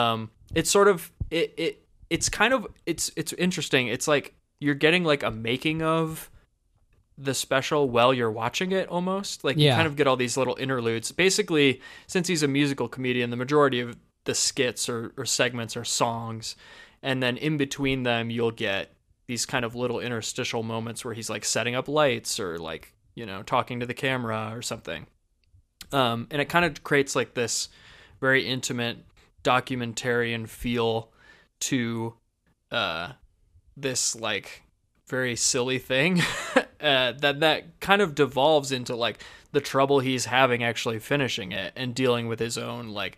it's sort of it it it's kind of it's it's interesting it's like you're getting like a making of the special while you're watching it almost. Like, yeah. you kind of get all these little interludes. Basically, since he's a musical comedian, the majority of the skits or, or segments are songs. And then in between them, you'll get these kind of little interstitial moments where he's like setting up lights or like, you know, talking to the camera or something. Um, and it kind of creates like this very intimate documentarian feel to. Uh, this like very silly thing uh, that that kind of devolves into like the trouble he's having actually finishing it and dealing with his own like